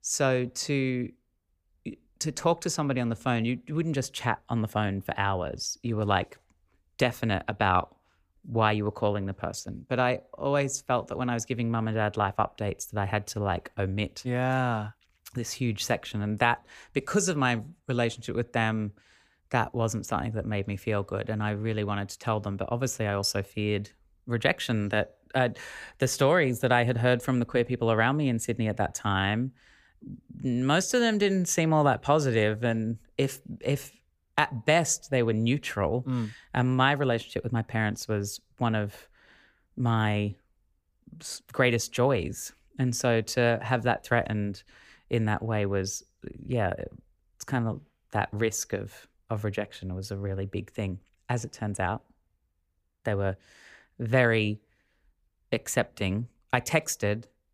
so to to talk to somebody on the phone you wouldn't just chat on the phone for hours you were like definite about why you were calling the person but i always felt that when i was giving mum and dad life updates that i had to like omit yeah this huge section and that because of my relationship with them that wasn't something that made me feel good and i really wanted to tell them but obviously i also feared rejection that uh, the stories that i had heard from the queer people around me in sydney at that time most of them didn't seem all that positive and if, if at best they were neutral mm. and my relationship with my parents was one of my greatest joys and so to have that threatened in that way was yeah it's kind of that risk of, of rejection was a really big thing as it turns out they were very accepting i texted